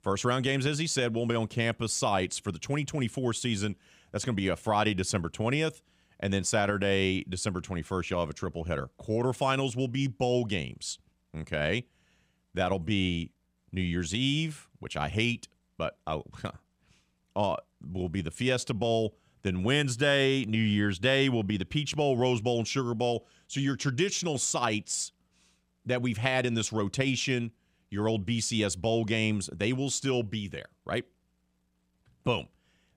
First round games, as he said, will not be on campus sites for the 2024 season. That's going to be a Friday, December 20th, and then Saturday, December 21st. You'll have a triple header. Quarterfinals will be bowl games. Okay. That'll be New Year's Eve, which I hate, but I'll uh, will be the Fiesta Bowl then Wednesday New Year's Day will be the Peach Bowl, Rose Bowl and Sugar Bowl. So your traditional sites that we've had in this rotation, your old BCS bowl games, they will still be there, right? Boom.